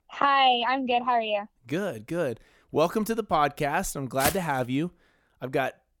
How are you? Good, good. Welcome to the podcast. I'm glad to have you. I've got